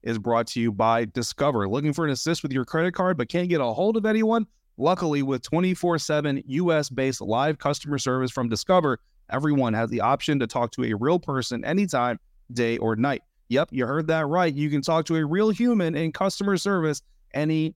is brought to you by Discover. Looking for an assist with your credit card, but can't get a hold of anyone? Luckily, with 24-7 US based live customer service from Discover, everyone has the option to talk to a real person anytime, day or night. Yep, you heard that right. You can talk to a real human in customer service